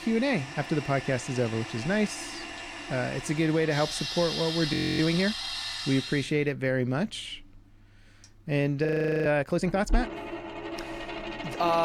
and a after the podcast is over, which is nice. Uh, it's a good way to help support what we're doing here. We appreciate it very much. And uh, closing thoughts, Matt. Uh,